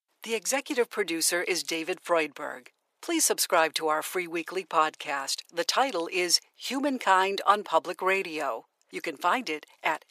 The executive producer is David Freudberg. Please subscribe to our free weekly podcast. The title is Humankind on Public Radio. You can find it at